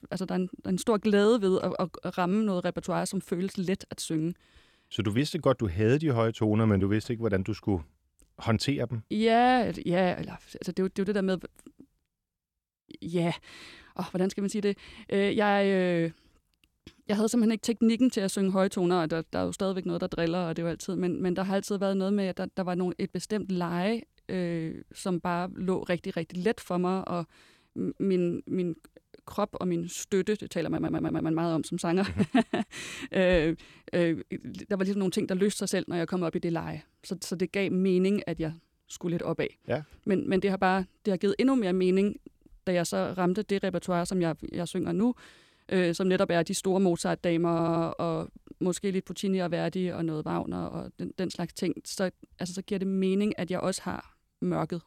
der en stor glæde ved at, at ramme noget repertoire, som føles let at synge. Så du vidste godt, du havde de høje toner, men du vidste ikke, hvordan du skulle håndtere dem? Ja, yeah, yeah, altså, ja, det er jo det der med, ja, yeah. oh, hvordan skal man sige det? Øh, jeg, øh, jeg havde simpelthen ikke teknikken til at synge højtoner, og der, der er jo stadigvæk noget, der driller, og det er jo altid, men, men der har altid været noget med, at der, der var nogle, et bestemt leje, øh, som bare lå rigtig, rigtig let for mig, og min, min krop og min støtte, det taler man meget om som sanger, mm-hmm. øh, øh, der var ligesom nogle ting, der løste sig selv, når jeg kom op i det leje. Så, så det gav mening, at jeg skulle lidt opad. Ja. Men, men det har bare det har givet endnu mere mening, da jeg så ramte det repertoire, som jeg, jeg synger nu, øh, som netop er de store Mozart-damer, og måske lidt Puccini og Verdi, og noget Wagner, og den, den slags ting. Så, altså, så giver det mening, at jeg også har mørket.